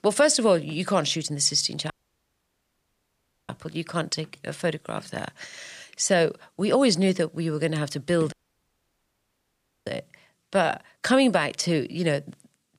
well, first of all, you can't shoot in the Sistine Chapel, you can't take a photograph there. So we always knew that we were going to have to build it. But coming back to, you know,